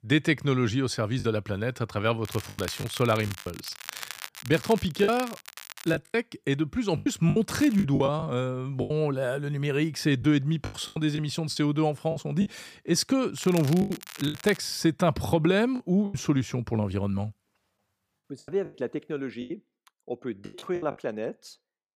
des technologies au service de la planète à travers votre fondation Solar Impulse. Bertrand Piccard, la tech est de plus en plus montrée du doigt. Euh, bon, là, le numérique, c'est 2,5% et demi des émissions de CO2 en France, on dit. Est-ce que selon vous, la tech c'est un problème ou une solution pour l'environnement Vous savez, avec la technologie, on peut détruire la planète,